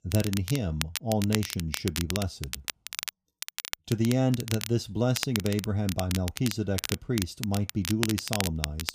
that in him all nations should be blessed. To the end that this blessing of Abraham by Melchizedek the priest might be duly